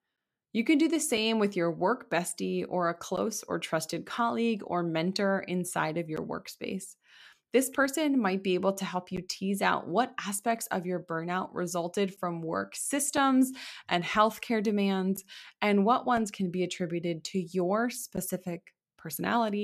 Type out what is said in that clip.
You can do the same with your work bestie or a close or trusted colleague or mentor inside of your workspace. This person might be able to help you tease out what aspects of your burnout resulted from work systems and healthcare demands, and what ones can be attributed to your specific personality